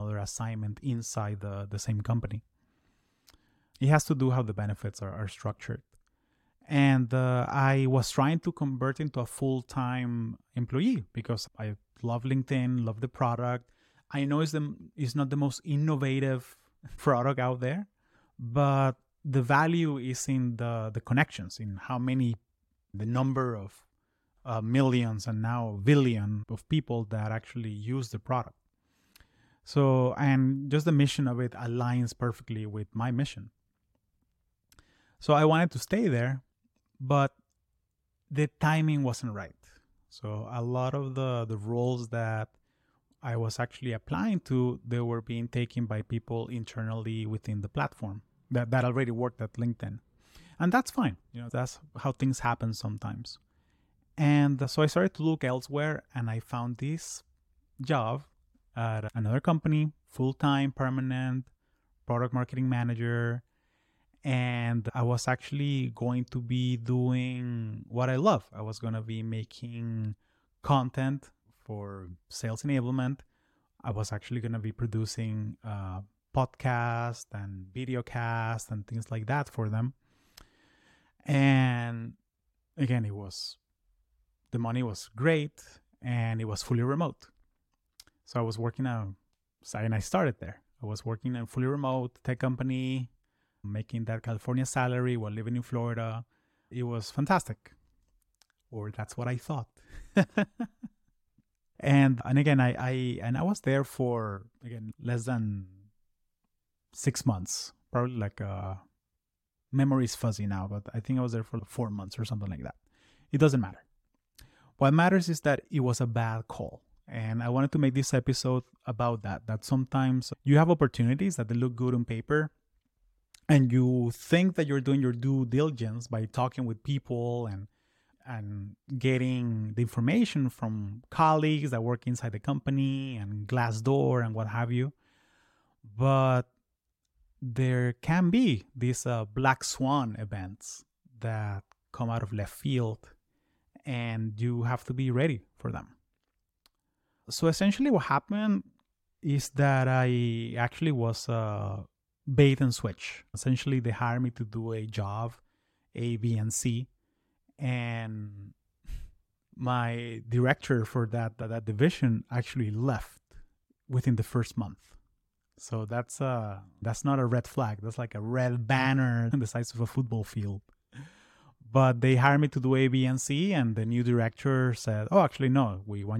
assignment inside the, the same company it has to do how the benefits are, are structured and uh, I was trying to convert into a full time employee because I love LinkedIn, love the product. I know it's, the, it's not the most innovative product out there, but the value is in the, the connections, in how many, the number of uh, millions and now billion of people that actually use the product. So, and just the mission of it aligns perfectly with my mission. So I wanted to stay there. But the timing wasn't right. So a lot of the, the roles that I was actually applying to, they were being taken by people internally within the platform that, that already worked at LinkedIn. And that's fine. Yeah. You know, that's how things happen sometimes. And so I started to look elsewhere and I found this job at another company, full-time permanent product marketing manager and i was actually going to be doing what i love i was going to be making content for sales enablement i was actually going to be producing podcasts and video casts and things like that for them and again it was the money was great and it was fully remote so i was working at and i started there i was working in a fully remote tech company making that california salary while living in florida it was fantastic or that's what i thought and and again i i and i was there for again less than six months probably like uh memory is fuzzy now but i think i was there for four months or something like that it doesn't matter what matters is that it was a bad call and i wanted to make this episode about that that sometimes you have opportunities that they look good on paper and you think that you're doing your due diligence by talking with people and and getting the information from colleagues that work inside the company and glass and what have you, but there can be these uh, black swan events that come out of left field, and you have to be ready for them. So essentially, what happened is that I actually was. Uh, Bait and switch. Essentially, they hired me to do a job, A, B, and C. And my director for that, that, that division actually left within the first month. So that's a, that's not a red flag. That's like a red banner the size of a football field. But they hired me to do A, B, and C. And the new director said, oh, actually, no. We